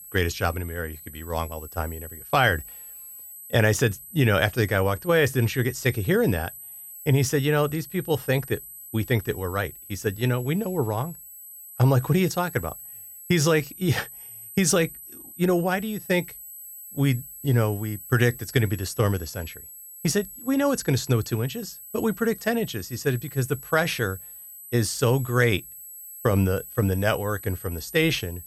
greatest job in the mirror, You could be wrong all the time. You never get fired. And I said, you know, after the guy walked away, I said, not not you get sick of hearing that?" And he said, "You know, these people think that we think that we're right." He said, "You know, we know we're wrong." i'm like what are you talking about he's like yeah. he's like you know why do you think we you know we predict it's going to be the storm of the century he said we know it's going to snow two inches but we predict ten inches he said because the pressure is so great from the from the network and from the station